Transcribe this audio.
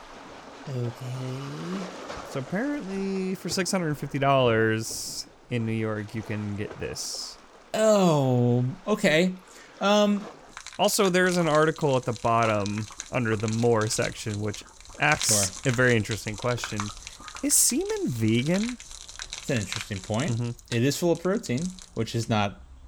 okay so apparently for $650 in new york you can get this oh okay um, also there's an article at the bottom under the more section which asks sure. a very interesting question is semen vegan That's an interesting point mm-hmm. it is full of protein which is not